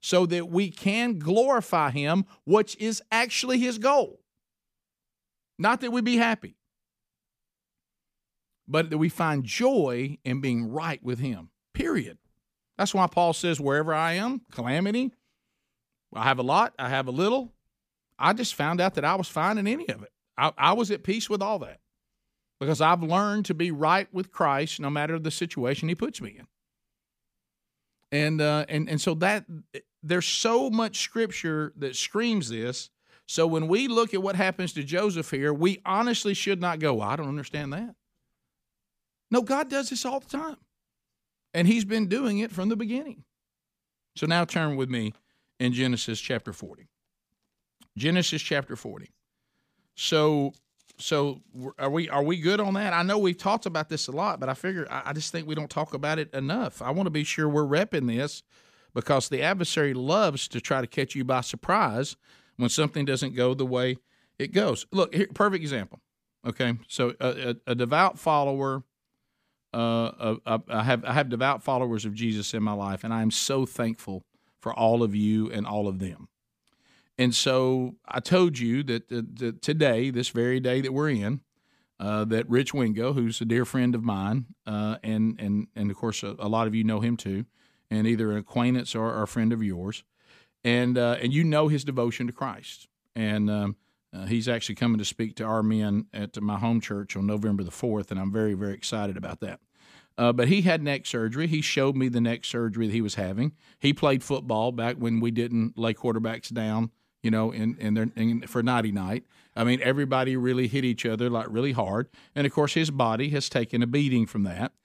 so that we can glorify him, which is actually his goal. Not that we be happy, but that we find joy in being right with him, period. That's why Paul says, wherever I am, calamity, I have a lot, I have a little. I just found out that I was fine in any of it, I, I was at peace with all that because I've learned to be right with Christ no matter the situation he puts me in. And uh and and so that there's so much scripture that screams this. So when we look at what happens to Joseph here, we honestly should not go, well, I don't understand that. No, God does this all the time. And he's been doing it from the beginning. So now turn with me in Genesis chapter 40. Genesis chapter 40. So so are we, are we good on that i know we've talked about this a lot but i figure i just think we don't talk about it enough i want to be sure we're repping this because the adversary loves to try to catch you by surprise when something doesn't go the way it goes look here perfect example okay so a, a, a devout follower uh, a, a, I, have, I have devout followers of jesus in my life and i am so thankful for all of you and all of them and so I told you that today, this very day that we're in, uh, that Rich Wingo, who's a dear friend of mine, uh, and, and, and of course a, a lot of you know him too, and either an acquaintance or a friend of yours, and, uh, and you know his devotion to Christ. And uh, uh, he's actually coming to speak to our men at my home church on November the 4th, and I'm very, very excited about that. Uh, but he had neck surgery. He showed me the neck surgery that he was having. He played football back when we didn't lay quarterbacks down. You know, in, in their, in, for nighty night. I mean, everybody really hit each other like really hard. And of course, his body has taken a beating from that.